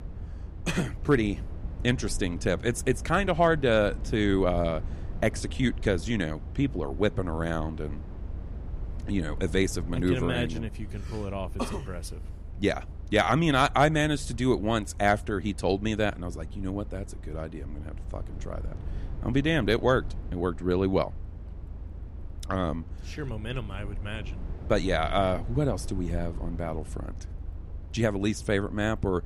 Pretty interesting tip. It's it's kind of hard to to uh, execute because you know people are whipping around and you know evasive maneuvering. Can imagine if you can pull it off. It's impressive. Yeah. Yeah. I mean I I managed to do it once after he told me that and I was like, you know what? That's a good idea. I'm gonna have to fucking try that. I'll be damned, it worked. It worked really well. Um Sure momentum, I would imagine. But yeah, uh what else do we have on Battlefront? Do you have a least favorite map or